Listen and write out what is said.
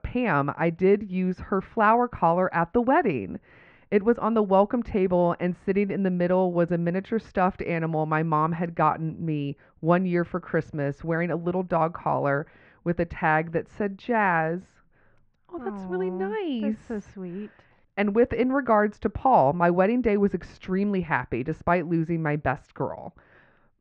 Pam, I did use her flower collar at the wedding. It was on the welcome table and sitting in the middle was a miniature stuffed animal my mom had gotten me one year for Christmas, wearing a little dog collar with a tag that said Jazz. Oh, that's Aww, really nice. That's so sweet. And with in regards to Paul, my wedding day was extremely happy despite losing my best girl.